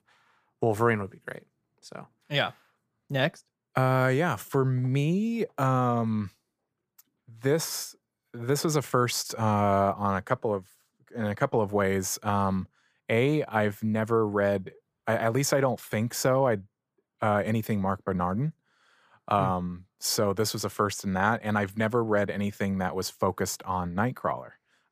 Wolverine would be great so yeah next uh yeah for me um this this was a first uh on a couple of in a couple of ways um a i've never read I, at least i don't think so i uh anything mark Bernardin, um hmm. So this was a first in that, and I've never read anything that was focused on Nightcrawler